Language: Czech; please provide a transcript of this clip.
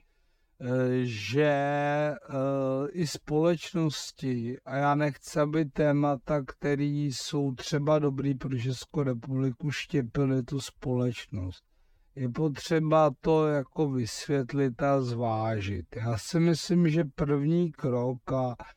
že i společnosti, a já nechci, aby témata, které jsou třeba dobrý pro Českou republiku, štěpily tu společnost. Je potřeba to jako vysvětlit a zvážit. Já si myslím, že první krok a